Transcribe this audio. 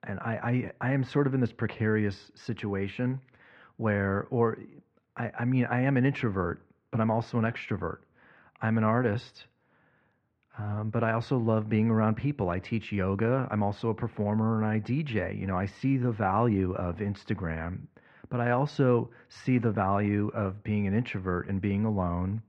and I, I, I am sort of in this precarious situation where or I, I mean I am an introvert, but I'm also an extrovert. I'm an artist, um, but I also love being around people. I teach yoga, I'm also a performer and I DJ. You know, I see the value of Instagram, but I also see the value of being an introvert and being alone